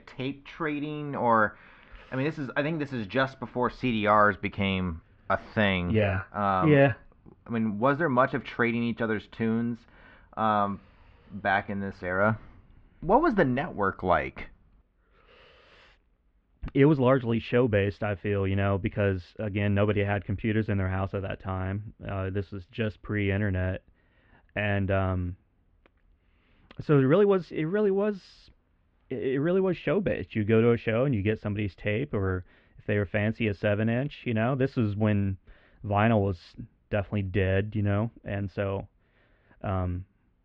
tape trading or, I mean, this is I think this is just before CDRs became a thing. Yeah, Um, yeah. I mean, was there much of trading each other's tunes? Back in this era, what was the network like? It was largely show based, I feel, you know, because again, nobody had computers in their house at that time. Uh, this was just pre internet, and um, so it really was, it really was, it really was show based. You go to a show and you get somebody's tape, or if they were fancy, a seven inch, you know, this was when vinyl was definitely dead, you know, and so, um.